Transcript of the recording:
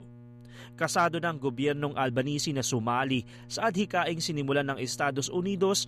Kasado ng gobyernong Albanese na sumali sa adhikaing sinimulan ng Estados Unidos